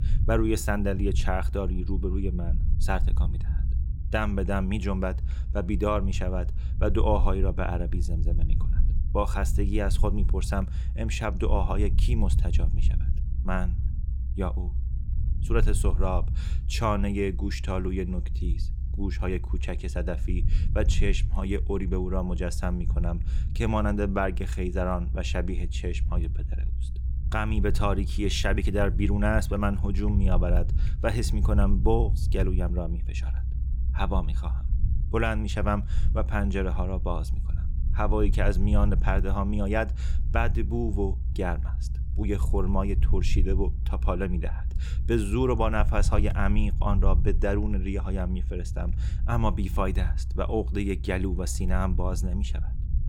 و روی صندلی چرخداری روبروی من سرتکا میدهد دم به دم می جنبت و بیدار می شود و دعاهایی را به عربی زمزمه می کند. با خستگی از خود میپرسم امشب دعاهای کی مستجاب می شود؟ من یا او؟ صورت سهراب، چانه گوشتالوی نکتیز، گوش های کوچک صدفی و چشم های اوری به او را مجسم می کنم که مانند برگ خیزران و شبیه چشم های پدر اوست. غمی به تاریکی شبی که در بیرون است به من حجوم می آورد و حس می کنم بغز گلویم را می فشارد. هوا می خواهم. بلند می شوم و پنجره ها را باز می کنم. هوایی که از میان پرده ها می آید بد بو و گرم است. بوی خرمای ترشیده و تاپاله می دهد. به زور و با نفس های عمیق آن را به درون ریه هایم می فرستم. اما بیفایده است و عقده گلو و سینه هم باز نمی شود.